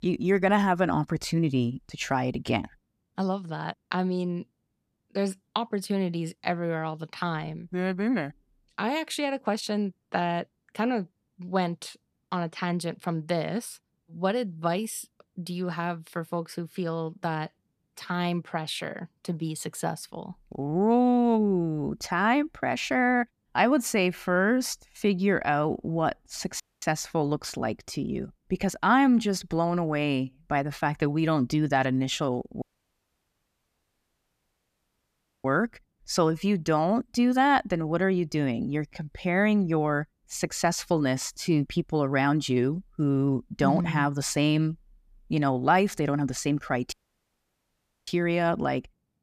you you're gonna have an opportunity to try it again. I love that. I mean, there's opportunities everywhere all the time. Yeah, i been there. I actually had a question that kind of went on a tangent from this. What advice do you have for folks who feel that? Time pressure to be successful? Oh, time pressure. I would say first, figure out what successful looks like to you because I'm just blown away by the fact that we don't do that initial work. So if you don't do that, then what are you doing? You're comparing your successfulness to people around you who don't mm-hmm. have the same, you know, life, they don't have the same criteria. Like,